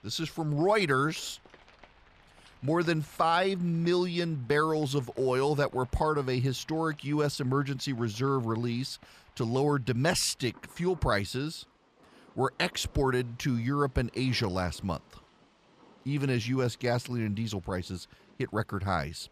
This is from Reuters. More than 5 million barrels of oil that were part of a historic U.S. emergency reserve release to lower domestic fuel prices were exported to Europe and Asia last month. Even as U.S. gasoline and diesel prices hit record highs,